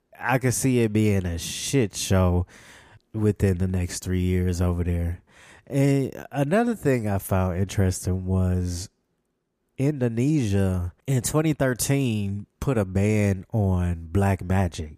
i could see it being a shit show within the next three years over there and another thing i found interesting was indonesia in 2013 put a ban on black magic